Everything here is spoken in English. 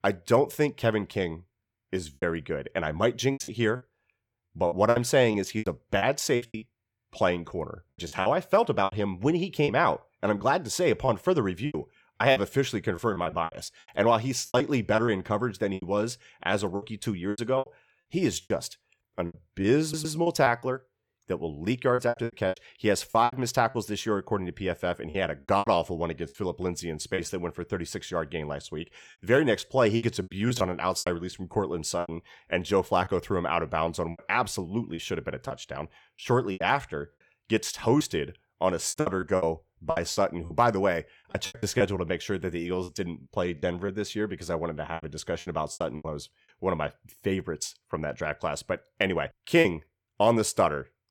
I don't think Kevin King is very good. and I might jinx it here, but what I'm saying is he's a bad safety playing corner, which is how I felt about him when he came out. and I'm glad to say upon further review, I have officially confirmed my bias. And while he's slightly better in coverage than he was as a rookie two years ago, he is just an abysmal tackler that will leak yards after the catch. He has five missed tackles this year, according to PFF, and he had a god awful one against Philip Lindsey in space that went for a 36-yard gain last week. Very next play, he gets abused on an outside release from Cortland Sutton, and Joe Flacco threw him out of bounds on what absolutely should have been a touchdown. Shortly after, gets toasted on a stutter go. By Sutton, who, by the way, I checked the schedule to make sure that the Eagles didn't play Denver this year because I wanted to have a discussion about Sutton, who was one of my favorites from that draft class. But anyway, King on the stutter